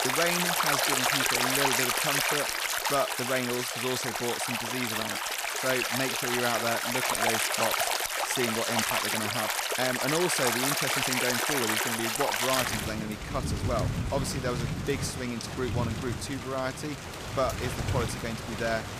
The rain has given people a little bit of comfort, but the rain also has also brought some disease around. So make sure you're out there looking at those crops, seeing what impact they're going to have. Um, and also, the interesting thing going forward is going to be what varieties are then going to be cut as well. Obviously, there was a big swing into Group 1 and Group 2 variety, but is the quality going to be there?